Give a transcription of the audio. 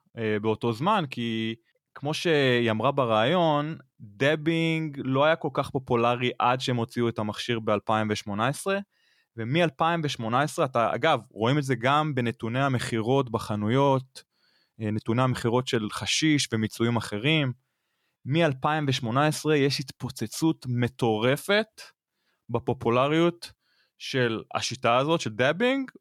אה, באותו זמן, כי כמו שהיא אמרה ברעיון, דאבינג לא היה כל כך פופולרי עד שהם הוציאו את המכשיר ב-2018, ומ-2018, אתה, אגב, רואים את זה גם בנתוני המכירות בחנויות, נתוני המכירות של חשיש ומיצויים אחרים. מ-2018 יש התפוצצות מטורפת בפופולריות של השיטה הזאת של דאבינג,